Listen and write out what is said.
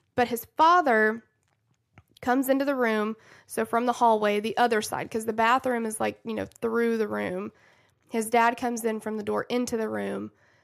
But his father. Comes into the room. So, from the hallway, the other side, because the bathroom is like, you know, through the room. His dad comes in from the door into the room